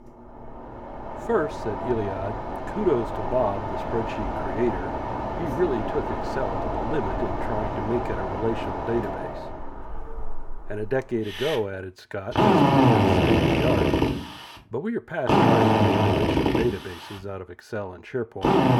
First, said Iliad, kudos to Bob, the spreadsheet creator. He really took Excel to the limit in trying to make it a relational database. And a decade ago, added Scott, this would have been state-of-the-art. But we are past trying to make relational databases out of Excel and SharePoint.